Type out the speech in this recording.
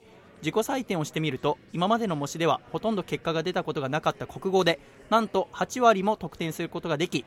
自己採点をしてみると今までの模試ではほとんど結果が出たことがなかった国語でなんと8割も得点することができ